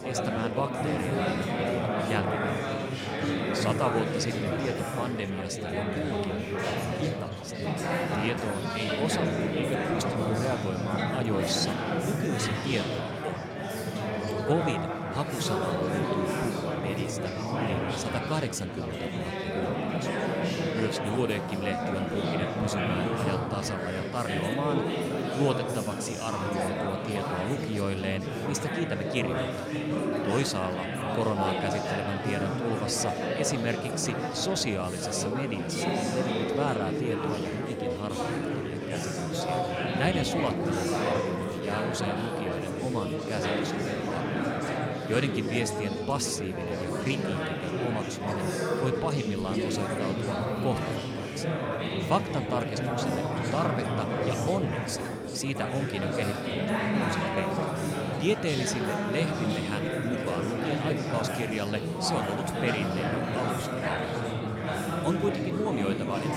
bakteerien aiheuttamia jälkitauteja. Sata vuotta sitten tieto pandemiasta jo kulki, mutta hitaasti tietoon ei osattu eikä pystytty reagoimaan ajoissa, nykyisin tietoa on. COVID-hakusanalla löytyy PubMedistä yli 180 000 julkaisua. Myös Duodekin-lehti on pyrkinyt pysymään ajan tasalla ja tarjoamaan luotettavaksi arvioitua tietoa lukijoilleen, mistä kiitämme kirjoittajia. Toisaalla koronaa käsittelevän tiedon tulvassa esimerkiksi sosiaalisessa mediassa on levinnyt väärää tietoa ja hyvinkin harhaanjohtavia käsityksiä. Näiden sulattelu ja arviointi jää usein lukijoiden oman käsityskyvyn varaan. Joidenkin viestien passiivinen ja kritiikitön omaksuminen voi pahimmillaan osoittautua kohtalokkaaksi. Faktan tarkistukselle on tarvetta ja onneksi siitä onkin jo kehittynyt uusi trendi. Tieteellisille lehdillehän mukaan lukien aikakauskirjalle se on ollut perinne jo alusta alkaen. On kuitenkin huomioitava,